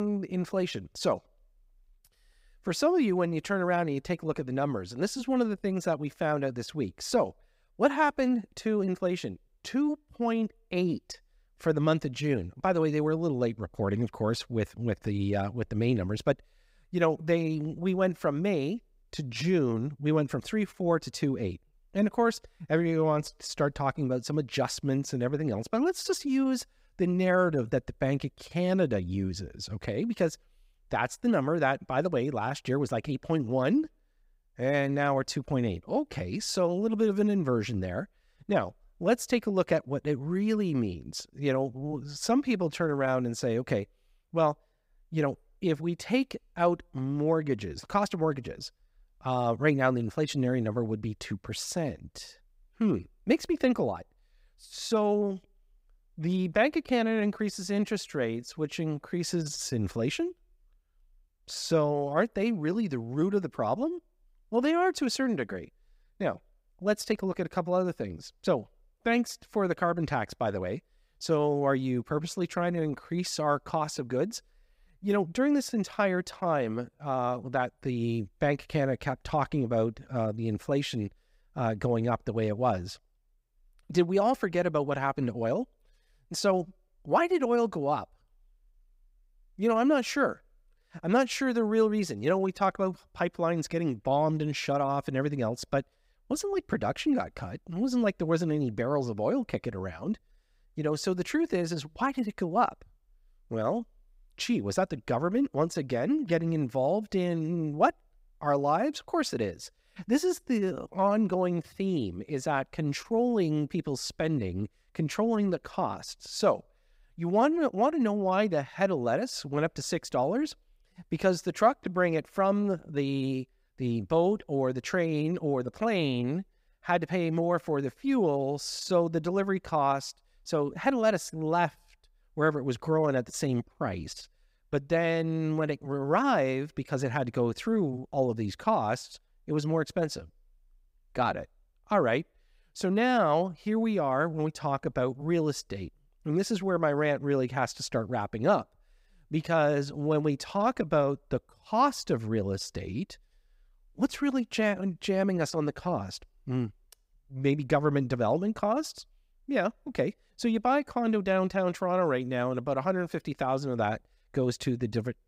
inflation. So, for some of you when you turn around and you take a look at the numbers, and this is one of the things that we found out this week. So, what happened to inflation? 2.8 for the month of June. By the way, they were a little late reporting, of course, with the with the, uh, the main numbers, but you know, they we went from May to June, we went from 3.4 to 2.8 and of course everybody wants to start talking about some adjustments and everything else but let's just use the narrative that the bank of canada uses okay because that's the number that by the way last year was like 8.1 and now we're 2.8 okay so a little bit of an inversion there now let's take a look at what it really means you know some people turn around and say okay well you know if we take out mortgages cost of mortgages uh, right now the inflationary number would be 2% hmm makes me think a lot so the bank of canada increases interest rates which increases inflation so aren't they really the root of the problem well they are to a certain degree now let's take a look at a couple other things so thanks for the carbon tax by the way so are you purposely trying to increase our cost of goods you know, during this entire time uh, that the bank of canada kept talking about uh, the inflation uh, going up the way it was, did we all forget about what happened to oil? And so why did oil go up? you know, i'm not sure. i'm not sure the real reason. you know, we talk about pipelines getting bombed and shut off and everything else, but it wasn't like production got cut. it wasn't like there wasn't any barrels of oil kicking around. you know, so the truth is, is why did it go up? well, Gee, was that the government once again getting involved in what our lives? Of course it is. This is the ongoing theme is that controlling people's spending, controlling the cost. So you want want to know why the head of lettuce went up to six dollars because the truck to bring it from the, the boat or the train or the plane had to pay more for the fuel so the delivery cost, so head of lettuce left wherever it was growing at the same price. But then, when it arrived, because it had to go through all of these costs, it was more expensive. Got it. All right. So now here we are when we talk about real estate, and this is where my rant really has to start wrapping up, because when we talk about the cost of real estate, what's really jam- jamming us on the cost? Mm-hmm. Maybe government development costs. Yeah. Okay. So you buy a condo downtown Toronto right now, and about one hundred fifty thousand of that. Goes to the de-